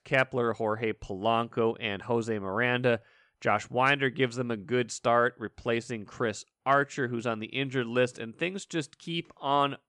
Kepler, Jorge Polanco, and Jose Miranda. Josh Winder gives them a good start, replacing Chris Archer, who's on the injured list, and things just keep on